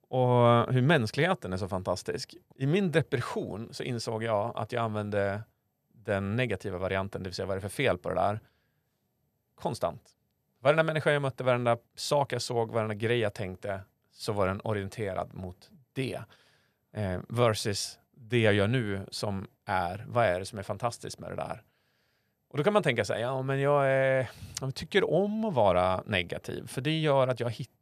och hur mänskligheten är så fantastisk. I min depression så insåg jag att jag använde den negativa varianten, det vill säga vad det är för fel på det där, konstant. Varenda människa jag mötte, varenda sak jag såg, varenda grej jag tänkte, så var den orienterad mot det. Eh, versus det jag gör nu som är, vad är det som är fantastiskt med det där? Och då kan man tänka sig, ja men jag, är, jag tycker om att vara negativ, för det gör att jag